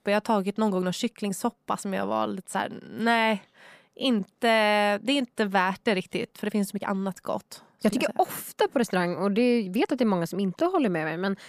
Jag har tagit någon gång någon kycklingsoppa som jag valde lite här, nej, inte, det är inte värt det riktigt. För det finns så mycket annat gott. Jag tycker jag ofta på restaurang, och det vet att det är många som inte håller med mig, men